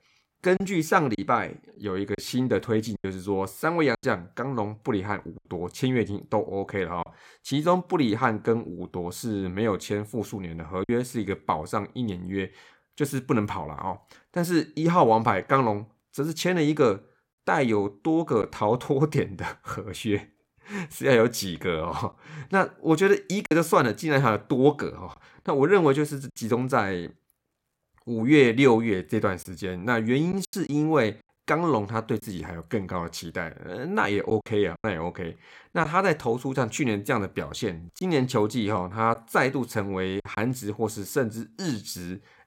？根据上礼拜有一个新的推进，就是说三位杨将刚龙、布里汉、伍夺签约金都 OK 了哦。其中布里汉跟伍夺是没有签复数年的合约，是一个保障一年约，就是不能跑了哦。但是一号王牌刚龙则是签了一个带有多个逃脱点的合约。是要有几个哦？那我觉得一个就算了，既然还有多个哦，那我认为就是集中在五月、六月这段时间。那原因是因为刚龙他对自己还有更高的期待，那也 OK 啊，那也 OK。那他在投出像去年这样的表现，今年球季哈、哦，他再度成为韩职或是甚至日职。